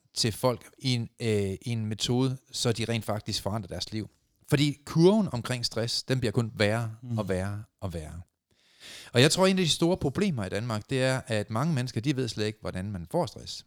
til folk i en, æh, i en metode, så de rent faktisk forandrer deres liv. Fordi kurven omkring stress, den bliver kun værre mm. og værre og værre. Og jeg tror, at en af de store problemer i Danmark, det er, at mange mennesker, de ved slet ikke, hvordan man får stress.